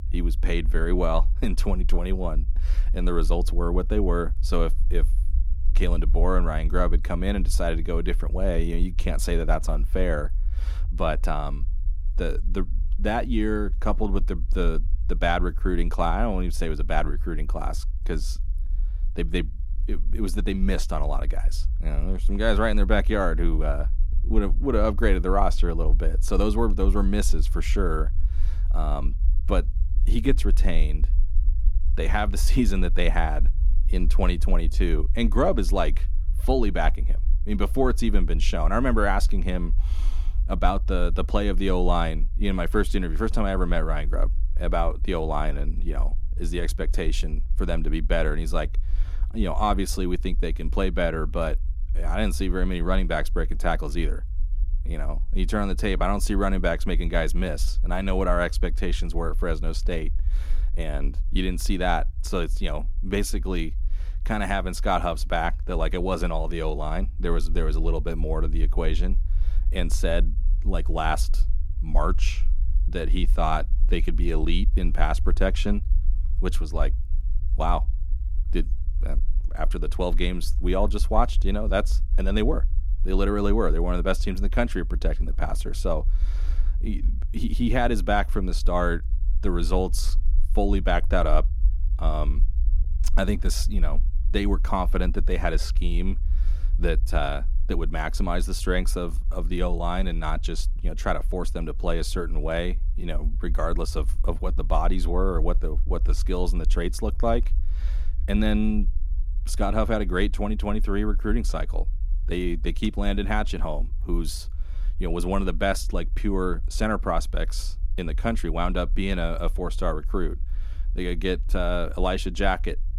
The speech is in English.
He was paid very well in 2021, and the results were what they were. So if if Kalen DeBoer and Ryan Grubb had come in and decided to go a different way, you know you can't say that that's unfair, but. um the the that year, coupled with the the the bad recruiting class, I don't even say it was a bad recruiting class because they they it, it was that they missed on a lot of guys. You know, There's some guys right in their backyard who uh, would have would have upgraded the roster a little bit. So those were those were misses for sure. Um, but he gets retained. They have the season that they had in 2022, and Grubb is like fully backing him. I mean, before it's even been shown, I remember asking him about the the play of the O line in you know, my first interview, first time I ever met Ryan Grubb about the O line and, you know, is the expectation for them to be better. And he's like, you know, obviously we think they can play better, but I didn't see very many running backs breaking tackles either. You know, you turn on the tape, I don't see running backs making guys miss. And I know what our expectations were at Fresno State. And you didn't see that. So it's, you know, basically kind of having Scott Huff's back that like it wasn't all the O line. There was there was a little bit more to the equation and said like last March that he thought they could be elite in pass protection, which was like, wow, did uh, after the 12 games we all just watched, you know, that's, and then they were, they literally were, they were one of the best teams in the country of protecting the passer. So he, he, he had his back from the start, the results fully backed that up. Um, I think this, you know, they were confident that they had a scheme that, uh, that would maximize the strengths of of the O line and not just you know try to force them to play a certain way you know regardless of, of what the bodies were or what the what the skills and the traits looked like, and then Scott Huff had a great twenty twenty three recruiting cycle. They they keep Landon Hatch at home, who's you know was one of the best like pure center prospects in the country. Wound up being a, a four star recruit. They get uh, Elisha Jacket,